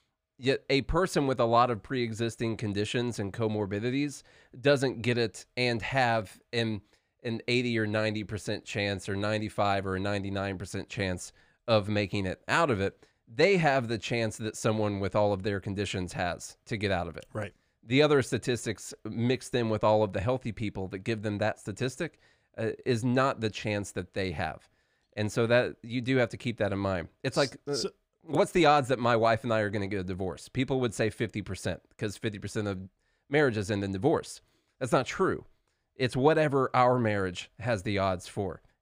Yet, a person with a lot of pre-existing conditions and comorbidities doesn't get it and have an, an eighty or ninety percent chance, or ninety five or ninety nine percent chance of making it out of it they have the chance that someone with all of their conditions has to get out of it right the other statistics mix them with all of the healthy people that give them that statistic uh, is not the chance that they have and so that you do have to keep that in mind it's S- like uh, S- what's the odds that my wife and i are going to get a divorce people would say 50% cuz 50% of marriages end in divorce that's not true it's whatever our marriage has the odds for